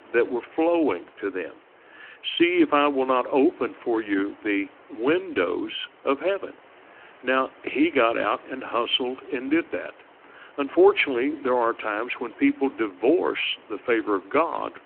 that were flowing to them. See if I will not open for you the windows of heaven. Now, he got out and hustled and did that. Unfortunately, there are times when people divorce the favor of God